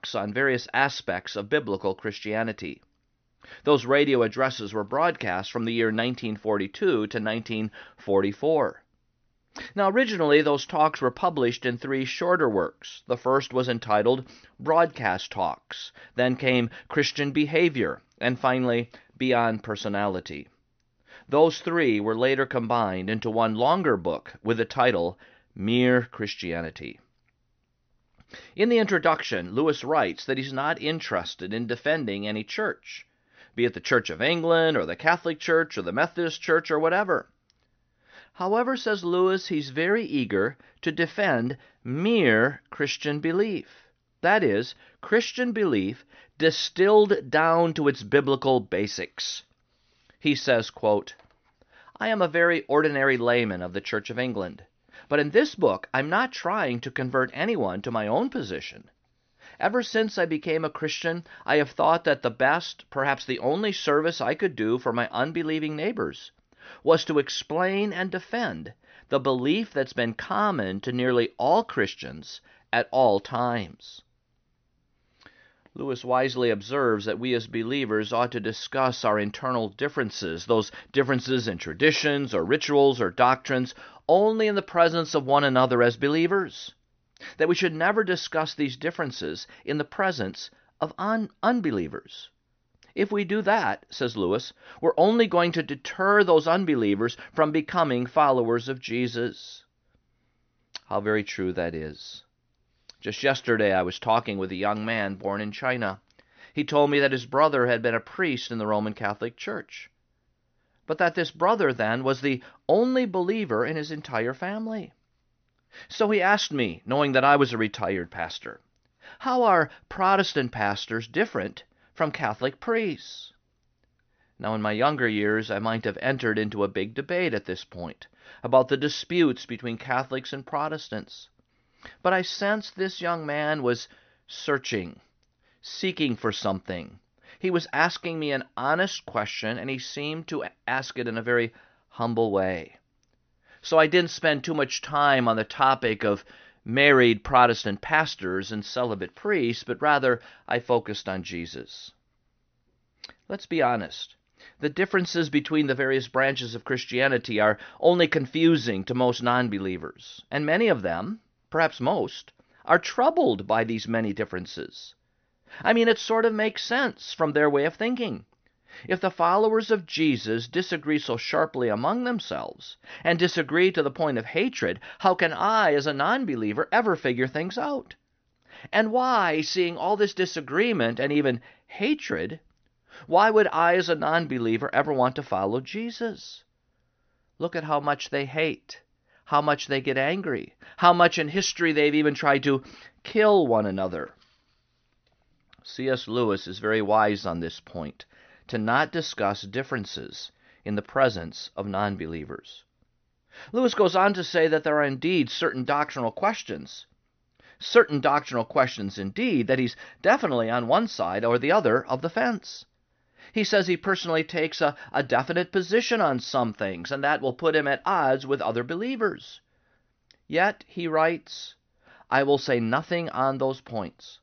on various aspects of biblical Christianity. Those radio addresses were broadcast from the year 1942 to 1944. Now, originally, those talks were published in three shorter works. The first was entitled Broadcast Talks. Then came Christian Behavior. And finally, Beyond Personality. Those three were later combined into one longer book with the title Mere Christianity. In the introduction, Lewis writes that he's not interested in defending any church. Be it the Church of England or the Catholic Church or the Methodist Church or whatever. However, says Lewis, he's very eager to defend mere Christian belief. That is, Christian belief distilled down to its biblical basics. He says, quote, I am a very ordinary layman of the Church of England, but in this book I'm not trying to convert anyone to my own position. Ever since I became a Christian, I have thought that the best, perhaps the only service I could do for my unbelieving neighbors, was to explain and defend the belief that's been common to nearly all Christians at all times. Lewis wisely observes that we as believers ought to discuss our internal differences, those differences in traditions or rituals or doctrines, only in the presence of one another as believers. That we should never discuss these differences in the presence of un- unbelievers. If we do that, says Lewis, we're only going to deter those unbelievers from becoming followers of Jesus. How very true that is. Just yesterday I was talking with a young man born in China. He told me that his brother had been a priest in the Roman Catholic Church. But that this brother, then, was the only believer in his entire family. So he asked me, knowing that I was a retired pastor, how are Protestant pastors different from Catholic priests? Now, in my younger years, I might have entered into a big debate at this point about the disputes between Catholics and Protestants. But I sensed this young man was searching, seeking for something. He was asking me an honest question, and he seemed to ask it in a very humble way. So, I didn't spend too much time on the topic of married Protestant pastors and celibate priests, but rather I focused on Jesus. Let's be honest the differences between the various branches of Christianity are only confusing to most non believers, and many of them, perhaps most, are troubled by these many differences. I mean, it sort of makes sense from their way of thinking. If the followers of Jesus disagree so sharply among themselves and disagree to the point of hatred, how can I, as a non believer, ever figure things out? And why, seeing all this disagreement and even hatred, why would I, as a non believer, ever want to follow Jesus? Look at how much they hate, how much they get angry, how much in history they've even tried to kill one another. C.S. Lewis is very wise on this point. To not discuss differences in the presence of non believers. Lewis goes on to say that there are indeed certain doctrinal questions, certain doctrinal questions indeed, that he's definitely on one side or the other of the fence. He says he personally takes a, a definite position on some things, and that will put him at odds with other believers. Yet, he writes, I will say nothing on those points.